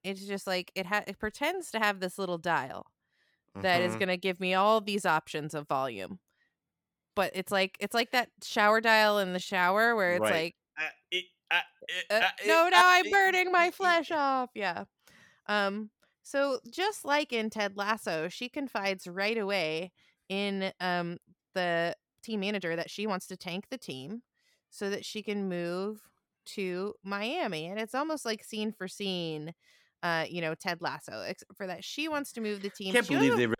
it's just like it ha- it pretends to have this little dial that mm-hmm. is going to give me all these options of volume. But it's like it's like that shower dial in the shower where it's right. like uh, it, uh, it, uh, uh, uh, No, no, uh, I'm burning uh, my flesh uh, off. Yeah. Um so just like in Ted Lasso she confides right away in um, the team manager that she wants to tank the team so that she can move to miami and it's almost like scene for scene uh you know ted lasso except for that she wants to move the team i can't she believe they